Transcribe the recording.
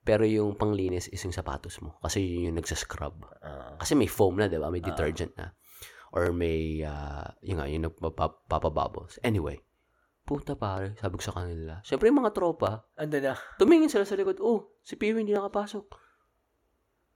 pero yung panglinis is yung sapatos mo. Kasi yun yung, yung nagsa-scrub. Kasi may foam na, di ba? May detergent na. Or may, nga, uh, yung, yung, yung papababos Anyway, punta pare, sabi ko sa kanila. Siyempre, mga tropa, tumingin sila sa likod, oh, si Piwi hindi nakapasok.